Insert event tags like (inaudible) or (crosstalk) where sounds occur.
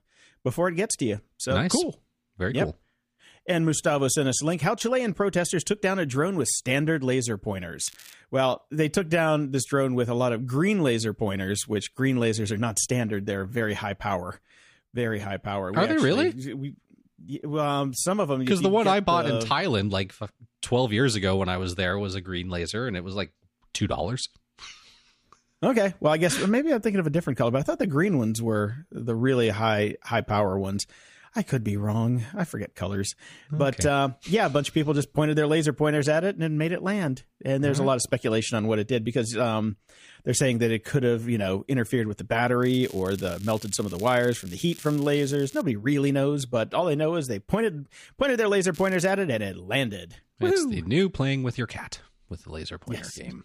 before it gets to you. So nice. cool, very yep. cool. And Mustavo sent us a link: How Chilean protesters took down a drone with standard laser pointers. Well, they took down this drone with a lot of green laser pointers. Which green lasers are not standard; they're very high power, very high power. Are we they actually, really? We, um, some of them because the one I bought the, in Thailand, like twelve years ago when I was there, was a green laser, and it was like two dollars. (laughs) okay, well, I guess well, maybe I'm thinking of a different color. But I thought the green ones were the really high high power ones. I could be wrong, I forget colors, but okay. uh, yeah, a bunch of people just pointed their laser pointers at it and made it land and there 's right. a lot of speculation on what it did because um, they 're saying that it could have you know interfered with the battery or the melted some of the wires from the heat from the lasers. Nobody really knows, but all they know is they pointed pointed their laser pointers at it and it landed Woo-hoo! it's the new playing with your cat with the laser pointer yes. game